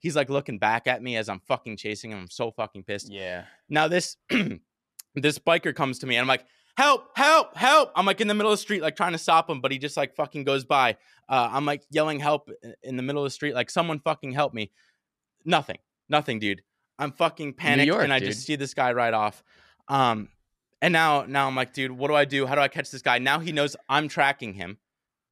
He's like looking back at me as I'm fucking chasing him. I'm so fucking pissed. Yeah. Now this. This biker comes to me and I'm like, help, help, help. I'm like in the middle of the street, like trying to stop him, but he just like fucking goes by. Uh, I'm like yelling, help in the middle of the street, like, someone fucking help me. Nothing, nothing, dude. I'm fucking panicked York, and dude. I just see this guy right off. Um, and now now I'm like, dude, what do I do? How do I catch this guy? Now he knows I'm tracking him.